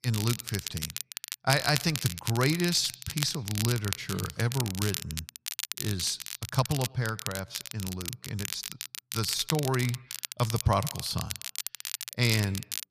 in Luke fifteen. I, I think the greatest piece of literature mm-hmm. ever written is a couple of paragraphs in Luke, and it's the, the story of the prodigal son. And